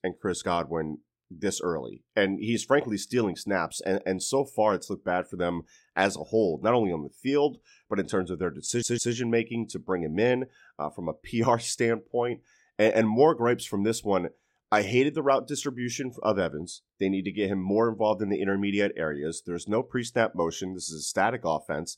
and Chris Godwin this early. And he's frankly stealing snaps. And, and so far it's looked bad for them as a whole, not only on the field, but in terms of their decision making to bring him in uh, from a PR standpoint. And more gripes from this one. I hated the route distribution of Evans. They need to get him more involved in the intermediate areas. There is no pre-snap motion. This is a static offense